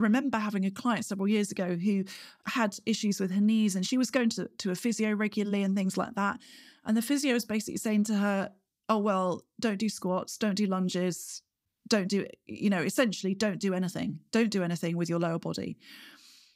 remember having a client several years ago who had issues with her knees, and she was going to, to a physio regularly and things like that. And the physio is basically saying to her, Oh, well, don't do squats, don't do lunges, don't do, you know, essentially, don't do anything. Don't do anything with your lower body.